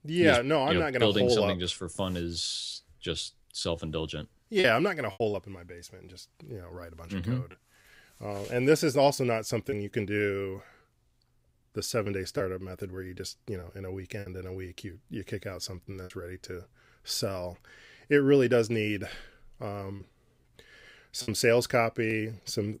yeah He's, no i'm not going to do something up. just for fun is just self-indulgent yeah i'm not going to hole up in my basement and just you know write a bunch mm-hmm. of code uh, and this is also not something you can do the seven-day startup method where you just you know in a weekend and a week you you kick out something that's ready to so it really does need um some sales copy some